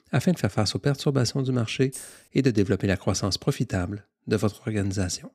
afin de faire face aux perturbations du marché et de développer la croissance profitable de votre organisation.